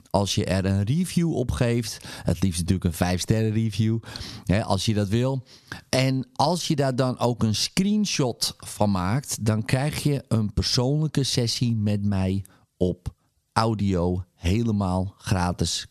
als je er een review op geeft. Het liefst natuurlijk een vijf sterren review, hè, als je dat wil. En als je daar dan ook een screenshot van maakt, dan krijg je een persoonlijke sessie met mij op audio. Helemaal gratis